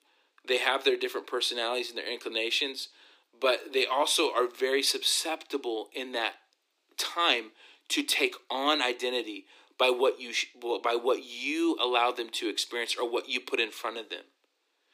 they have their different personalities and their inclinations, but they also are very susceptible in that time to take on identity by what you by what you allow them to experience or what you put in front of them.